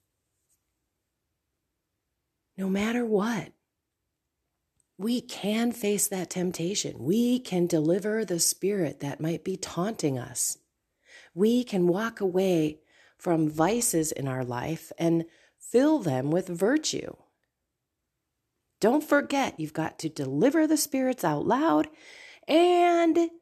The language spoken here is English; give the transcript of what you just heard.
no matter what, we can face that temptation. We can deliver the spirit that might be taunting us. We can walk away from vices in our life and fill them with virtue. Don't forget, you've got to deliver the spirits out loud and